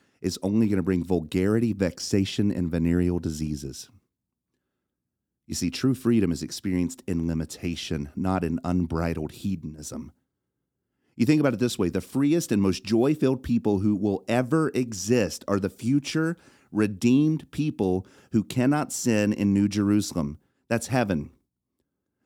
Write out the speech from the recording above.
is only going to bring vulgarity, vexation, and venereal diseases. You see, true freedom is experienced in limitation, not in unbridled hedonism. You think about it this way the freest and most joy filled people who will ever exist are the future redeemed people who cannot sin in New Jerusalem. That's heaven.